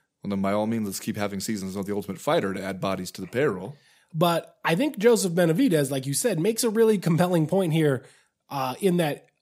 Well, then by all means, let's keep having seasons of the Ultimate Fighter to add bodies to the payroll. But I think Joseph Benavidez, like you said, makes a really compelling point here. Uh, in that,